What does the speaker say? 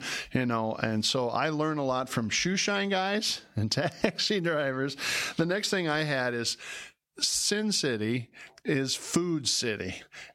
You know, and so I learn a lot from shoeshine guys and taxi drivers. The next thing I had is Sin City is food city,